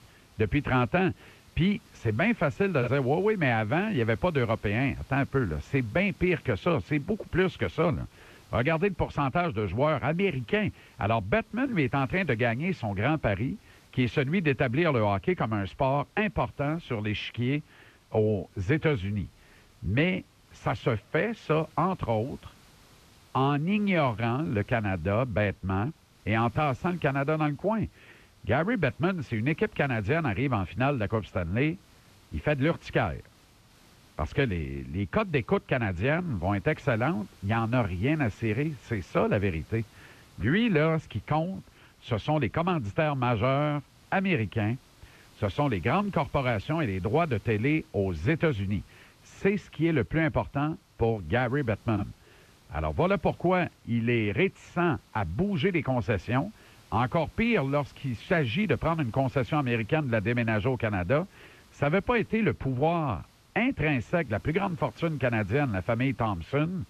depuis 30 ans. Puis c'est bien facile de dire, oui, oui, mais avant, il n'y avait pas d'Européens. Attends un peu, là. C'est bien pire que ça. C'est beaucoup plus que ça. Là. Regardez le pourcentage de joueurs américains. Alors Batman, lui, est en train de gagner son grand pari, qui est celui d'établir le hockey comme un sport important sur les chiquiers aux États-Unis. Mais ça se fait, ça, entre autres. En ignorant le Canada bêtement et en tassant le Canada dans le coin. Gary Bettman, si une équipe canadienne arrive en finale de la Coupe Stanley, il fait de l'urticaire. Parce que les, les codes d'écoute canadiennes vont être excellentes. Il n'y en a rien à serrer. C'est ça la vérité. Lui, là, ce qui compte, ce sont les commanditaires majeurs américains, ce sont les grandes corporations et les droits de télé aux États-Unis. C'est ce qui est le plus important pour Gary Bettman. Alors, voilà pourquoi il est réticent à bouger les concessions. Encore pire, lorsqu'il s'agit de prendre une concession américaine de la déménager au Canada, ça n'avait pas été le pouvoir intrinsèque de la plus grande fortune canadienne, la famille Thompson.